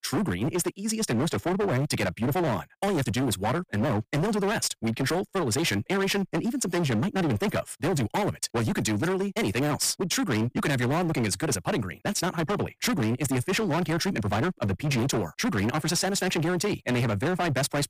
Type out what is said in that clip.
True Green is the easiest and most affordable way to get a beautiful lawn. All you have to do is water and mow, and they'll do the rest: weed control, fertilization, aeration, and even some things you might not even think of. They'll do all of it, while you can do literally anything else. With True Green, you can have your lawn looking as good as a putting green. That's not hyperbole. True Green is the official lawn care treatment provider of the PGA Tour. True green offers a satisfaction guarantee, and they have a verified best price